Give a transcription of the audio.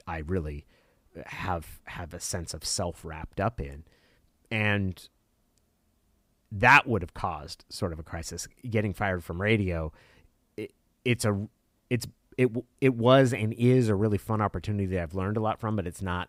i really have have a sense of self wrapped up in and that would have caused sort of a crisis getting fired from radio it, it's a it's it it was and is a really fun opportunity that i've learned a lot from but it's not